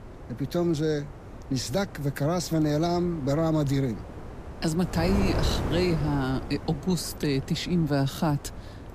ופתאום זה נסדק וקרס ונעלם ברעם אדירים. אז מתי אחרי האוגוסט 91